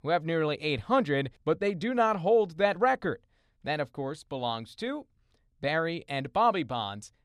who have nearly 800, but they do not hold that record. That, of course, belongs to Barry and Bobby Bonds